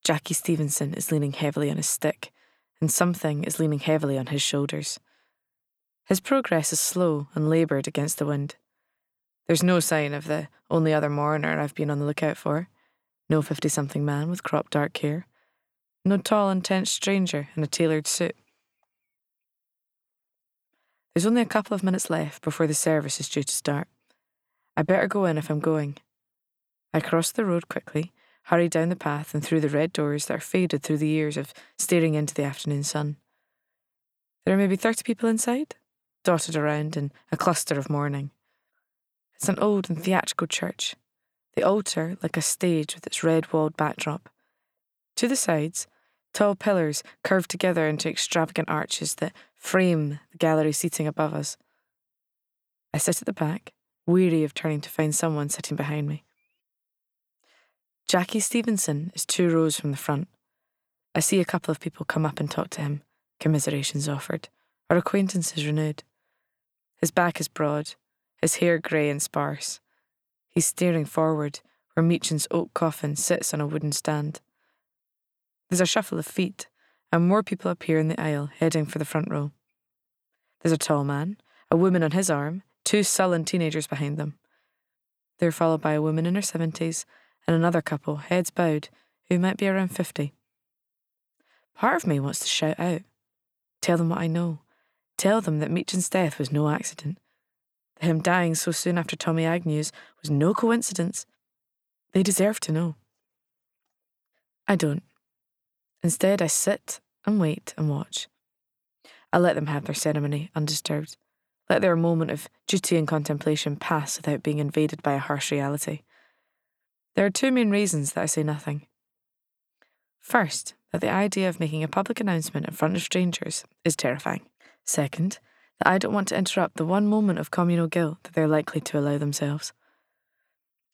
Jackie Stevenson is leaning heavily on his stick, and something is leaning heavily on his shoulders. His progress is slow and laboured against the wind. There's no sign of the only other mourner I've been on the lookout for, no fifty-something man with cropped dark hair, no tall, intense stranger in a tailored suit. There's only a couple of minutes left before the service is due to start. I better go in if I'm going. I cross the road quickly. Hurry down the path and through the red doors that are faded through the years of staring into the afternoon sun. There are maybe 30 people inside, dotted around in a cluster of mourning. It's an old and theatrical church, the altar like a stage with its red walled backdrop. To the sides, tall pillars curve together into extravagant arches that frame the gallery seating above us. I sit at the back, weary of turning to find someone sitting behind me. Jackie Stevenson is two rows from the front. I see a couple of people come up and talk to him. Commiserations offered, our acquaintance is renewed. His back is broad, his hair gray and sparse. He's staring forward, where Meechan's oak coffin sits on a wooden stand. There's a shuffle of feet, and more people appear in the aisle, heading for the front row. There's a tall man, a woman on his arm, two sullen teenagers behind them. They're followed by a woman in her seventies. And another couple, heads bowed, who might be around 50. Part of me wants to shout out, tell them what I know, tell them that Meachin's death was no accident, that him dying so soon after Tommy Agnew's was no coincidence. They deserve to know. I don't. Instead, I sit and wait and watch. I let them have their ceremony undisturbed, let their moment of duty and contemplation pass without being invaded by a harsh reality. There are two main reasons that I say nothing. First, that the idea of making a public announcement in front of strangers is terrifying. Second, that I don't want to interrupt the one moment of communal guilt that they're likely to allow themselves.